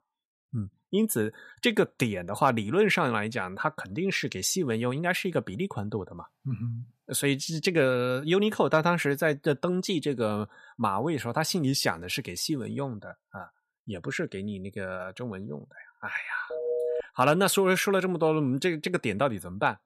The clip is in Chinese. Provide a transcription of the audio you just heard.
。嗯，因此这个点的话，理论上来讲，它肯定是给西文用，应该是一个比例宽度的嘛。嗯，所以这这个 Unicode 他当时在这登记这个码位的时候，他心里想的是给西文用的啊，也不是给你那个中文用的哎呀，好了，那说说了这么多了，我们这个这个点到底怎么办